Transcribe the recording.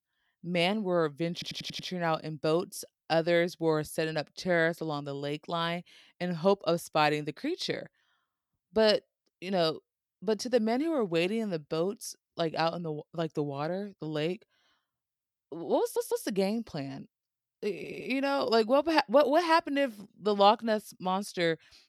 Men were venturing out in boats. Others were setting up terrace along the lake line in hope of spotting the creature. But you know, but to the men who were waiting in the boats, like out in the like the water, the lake, what was the game plan? You know, like what what what happened if the Loch Ness monster